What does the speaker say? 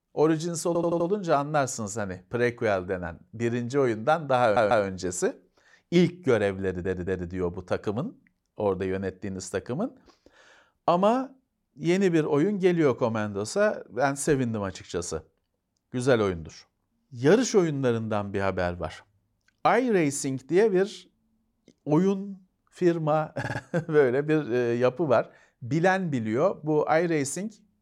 Origins olunca anlarsınız hani. Prequel denen birinci oyundan daha öncesi. İlk görevleri diyor bu takımın. Orada yönettiğiniz takımın. Ama yeni bir oyun geliyor Commandos'a. Ben sevindim açıkçası. Güzel oyundur. Yarış oyunlarından bir haber var. iRacing diye bir oyun... Firma böyle bir e, yapı var. Bilen biliyor. Bu iRacing